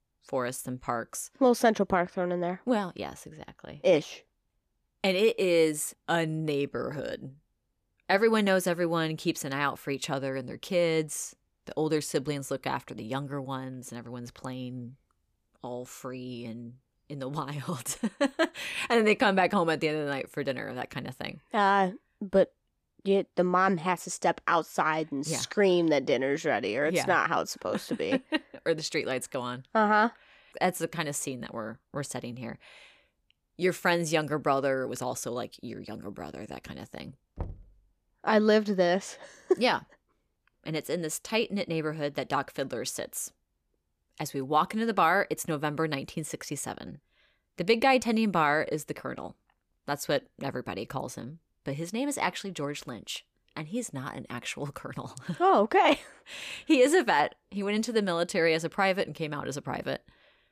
forests and parks a little central park thrown in there well yes exactly ish and it is a neighborhood everyone knows everyone keeps an eye out for each other and their kids the older siblings look after the younger ones and everyone's playing all free and in the wild and then they come back home at the end of the night for dinner that kind of thing uh but the mom has to step outside and yeah. scream that dinner's ready, or it's yeah. not how it's supposed to be. or the streetlights go on. Uh huh. That's the kind of scene that we're we're setting here. Your friend's younger brother was also like your younger brother, that kind of thing. I lived this. yeah, and it's in this tight knit neighborhood that Doc Fiddler sits. As we walk into the bar, it's November 1967. The big guy tending bar is the Colonel. That's what everybody calls him. But his name is actually George Lynch, and he's not an actual colonel. Oh, okay. he is a vet. He went into the military as a private and came out as a private.